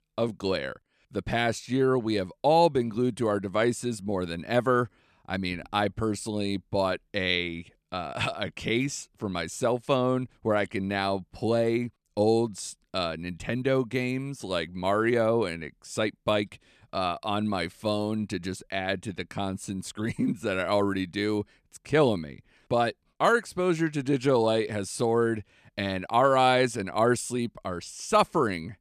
of glare. The past year, we have all been glued to our devices more than ever. I mean, I personally bought a. Uh, a case for my cell phone where i can now play old uh, nintendo games like mario and Excite bike uh, on my phone to just add to the constant screens that i already do it's killing me but our exposure to digital light has soared and our eyes and our sleep are suffering